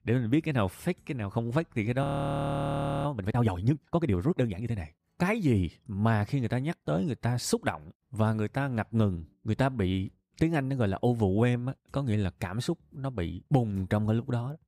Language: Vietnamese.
Để mình biết cái nào fake, cái nào không fake thì cái đó mình phải trao dồi. Nhưng có cái điều rất đơn giản như thế này. Cái gì mà khi người ta nhắc tới người ta xúc động và người ta ngập ngừng, người ta bị... Tiếng Anh nó gọi là overwhelm, có nghĩa là cảm xúc nó bị bùng trong cái lúc đó